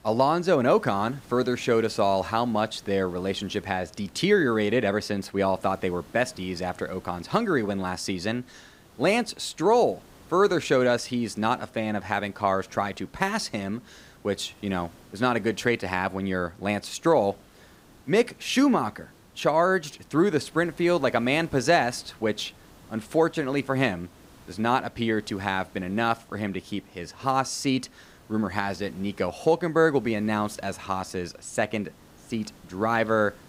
Alonzo and Ocon further showed us all how much their relationship has deteriorated ever since we all thought they were besties after Ocon's Hungary win last season. Lance Stroll further showed us he's not a fan of having cars try to pass him, which, you know, is not a good trait to have when you're Lance Stroll. Mick Schumacher charged through the sprint field like a man possessed, which unfortunately for him does not appear to have been enough for him to keep his Haas seat. Rumor has it Nico Hulkenberg will be announced as Haas's second seat driver